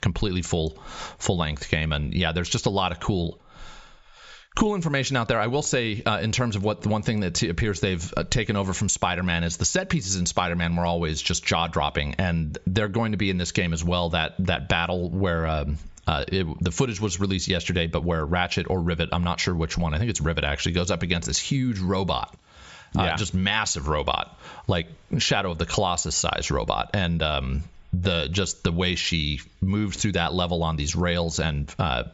completely full, full length game. And yeah, there's just a lot of cool, cool information out there. I will say, uh, in terms of what the one thing that t- appears they've taken over from Spider Man is the set pieces in Spider Man were always just jaw dropping and they're going to be in this game as well. That, that battle where, um, uh, it, the footage was released yesterday, but where Ratchet or Rivet—I'm not sure which one—I think it's Rivet actually—goes up against this huge robot, uh, yeah. just massive robot, like Shadow of the Colossus-sized robot, and um, the just the way she moves through that level on these rails, and uh,